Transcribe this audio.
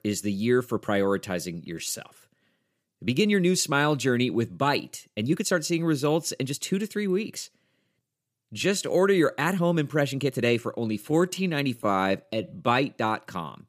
is the year for prioritizing yourself. Begin your new smile journey with Bite, and you could start seeing results in just two to three weeks. Just order your at-home impression kit today for only $14.95 at Byte.com.